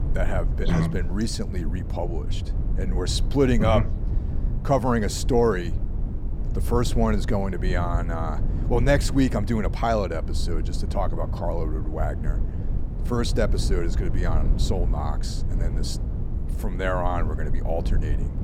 that have been, mm-hmm. has been recently republished. And we're splitting mm-hmm. up, covering a story. The first one is going to be on. Uh, well, next week I'm doing a pilot episode just to talk about Carlo Wagner. The first episode is going to be on "Soul Knox and then this from there on we're going to be alternating um